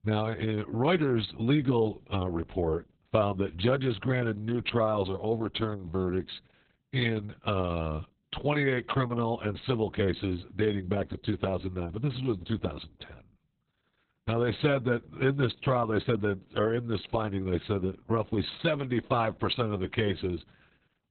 Now, Reuters' legal uh, report found that judges granted new trials or overturned verdicts in uh, 28 criminal and civil cases dating back to 2009, but this was in 2010. Now, they said that in this trial, they said that, or in this finding, they said that roughly 75% of the cases